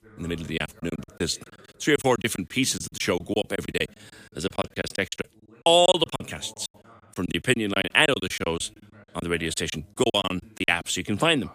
in the middle of the afternoon, but there's three or four different pieces of the show go up every day as a podcast extra. All the podcasts from the Opinion Line and other shows on the radio station go on the app, so you can find them